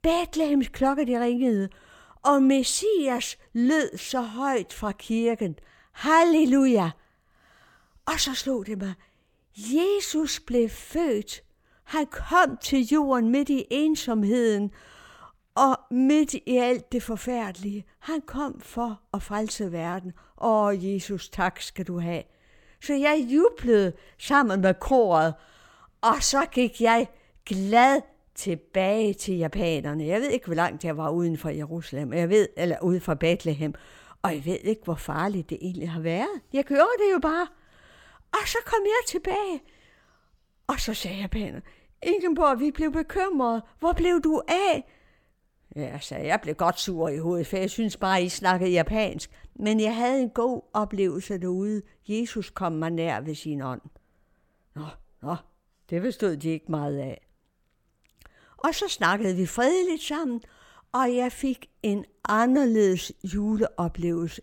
Bethlehems klokke de ringede, og Messias lød så højt fra kirken. Halleluja! Og så slog det mig. Jesus blev født. Han kom til jorden midt i ensomheden, og midt i alt det forfærdelige, han kom for at frelse verden. Og Jesus, tak skal du have. Så jeg jublede sammen med koret, og så gik jeg glad tilbage til japanerne. Jeg ved ikke, hvor langt jeg var uden for Jerusalem, jeg ved, eller ude fra Bethlehem. Og jeg ved ikke, hvor farligt det egentlig har været. Jeg gjorde det jo bare. Og så kom jeg tilbage. Og så sagde japanerne, Ingenborg, vi blev bekymrede. Hvor blev du af? Ja, jeg blev godt sur i hovedet, for jeg synes bare, at I snakkede japansk. Men jeg havde en god oplevelse derude. Jesus kom mig nær ved sin ånd. Nå, nå, det bestod de ikke meget af. Og så snakkede vi fredeligt sammen, og jeg fik en anderledes juleoplevelse,